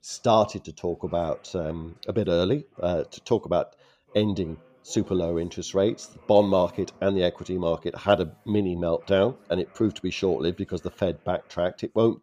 started to talk about um, a bit early, uh, to talk about ending super low interest rates. The bond market and the equity market had a mini meltdown and it proved to be short lived because the Fed backtracked. It won't